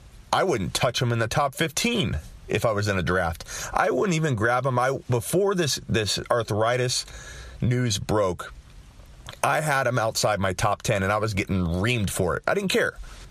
I wouldn't touch him in the top 15 if I was in a draft I wouldn't even grab him I before this this arthritis news broke I had him outside my top 10 and I was getting reamed for it I didn't care